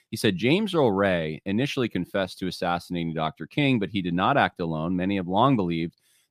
he said james earl ray initially confessed to assassinating dr king but he did not act alone many have long believed